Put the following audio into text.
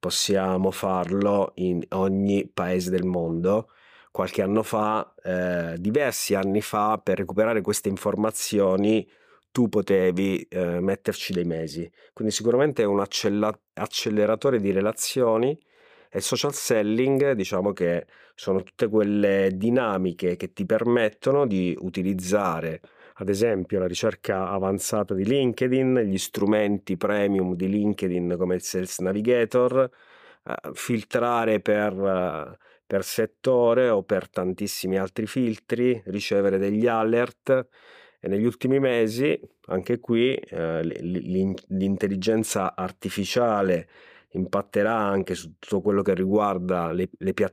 possiamo farlo in ogni paese del mondo qualche anno fa eh, diversi anni fa per recuperare queste informazioni tu potevi eh, metterci dei mesi quindi sicuramente è un accel- acceleratore di relazioni e social selling diciamo che sono tutte quelle dinamiche che ti permettono di utilizzare ad esempio la ricerca avanzata di linkedin gli strumenti premium di linkedin come il sales navigator eh, filtrare per eh, per settore o per tantissimi altri filtri ricevere degli alert e negli ultimi mesi anche qui eh, l'in- l'intelligenza artificiale impatterà anche su tutto quello che riguarda le, le